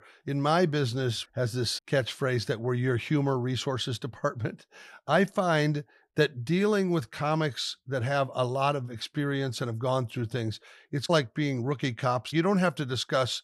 In my business, has this catchphrase that we're your humor resources department. I find that dealing with comics that have a lot of experience and have gone through things, it's like being rookie cops. You don't have to discuss